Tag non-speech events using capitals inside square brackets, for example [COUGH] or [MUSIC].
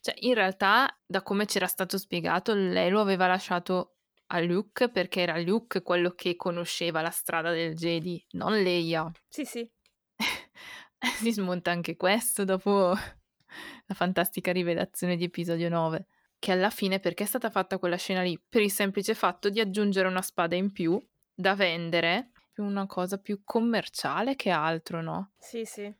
Cioè, in realtà, da come c'era stato spiegato, lei lo aveva lasciato a Luke perché era Luke quello che conosceva la strada del jedi, non Leia. Sì, sì. [RIDE] si smonta anche questo dopo la fantastica rivelazione di episodio 9. Che alla fine, perché è stata fatta quella scena lì? Per il semplice fatto di aggiungere una spada in più da vendere una cosa più commerciale che altro, no? Sì, sì,